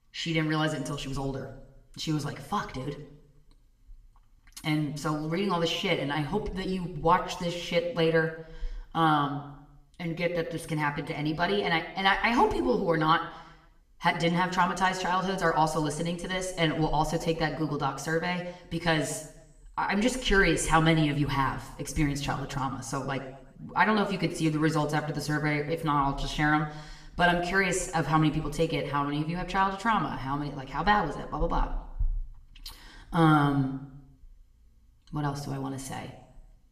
she didn't realize it until she was older she was like fuck dude and so reading all this shit and i hope that you watch this shit later um, and get that this can happen to anybody and i, and I, I hope people who are not that didn't have traumatized childhoods are also listening to this and will also take that Google Doc survey because I'm just curious how many of you have experienced childhood trauma. So like I don't know if you could see the results after the survey. If not, I'll just share them. But I'm curious of how many people take it. How many of you have childhood trauma? How many like how bad was it? Blah blah blah. Um what else do I want to say?